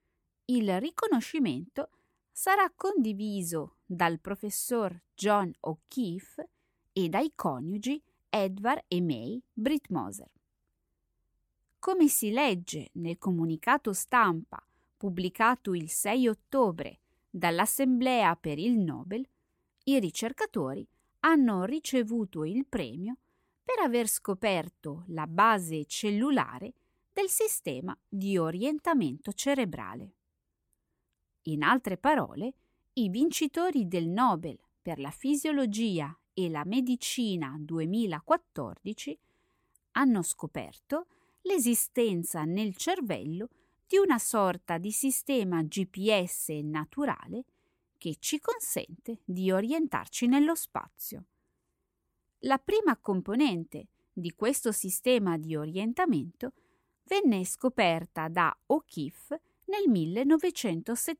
Il riconoscimento sarà condiviso dal professor John O'Keefe e dai coniugi Edward e May Britmoser. Come si legge nel comunicato stampa pubblicato il 6 ottobre dall'Assemblea per il Nobel, i ricercatori hanno ricevuto il premio per aver scoperto la base cellulare del sistema di orientamento cerebrale. In altre parole, i vincitori del Nobel per la fisiologia e la medicina 2014 hanno scoperto l'esistenza nel cervello di una sorta di sistema GPS naturale che ci consente di orientarci nello spazio. La prima componente di questo sistema di orientamento venne scoperta da O'Keefe nel